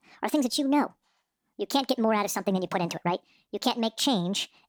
are things that you know. You can't get more out of something than you put into it, right? You can't make change